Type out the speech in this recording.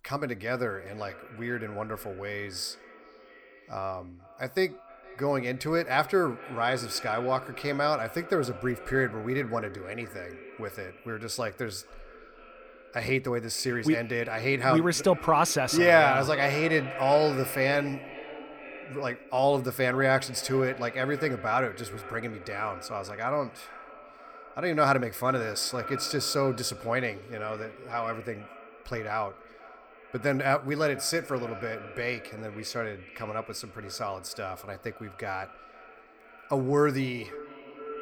coming together in like weird and wonderful ways. Um I think going into it after Rise of Skywalker came out, I think there was a brief period where we didn't want to do anything with it. We were just like there's I hate the way this series we, ended. I hate how We were still processing. Yeah, right? I was like I hated all of the fan like all of the fan reactions to it, like everything about it just was bringing me down. So I was like I don't I don't even know how to make fun of this. Like it's just so disappointing, you know, that how everything played out. But then uh, we let it sit for a little bit, bake, and then we started coming up with some pretty solid stuff, and I think we've got a worthy